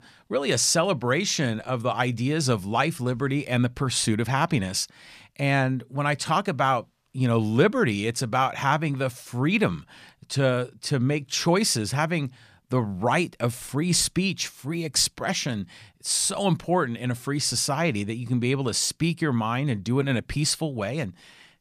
really a celebration of the ideas of life, liberty and the pursuit of happiness. And when I talk about, you know, liberty, it's about having the freedom to, to make choices, having the right of free speech, free expression. It's so important in a free society that you can be able to speak your mind and do it in a peaceful way. And